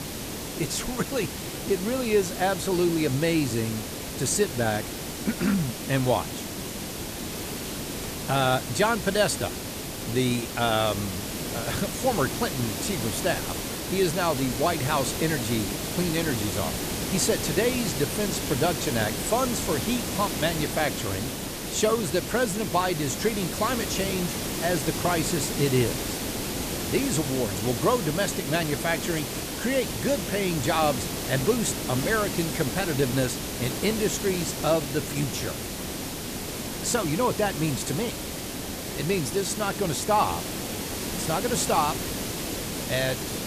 it's really it really is absolutely amazing to sit back and watch uh, john podesta the um, uh, former Clinton chief of staff. He is now the White House energy clean energies czar. He said today's Defense Production Act funds for heat pump manufacturing shows that President Biden is treating climate change as the crisis it is. These awards will grow domestic manufacturing, create good-paying jobs, and boost American competitiveness in industries of the future. So you know what that means to me. It means this is not going to stop. It's not going to stop at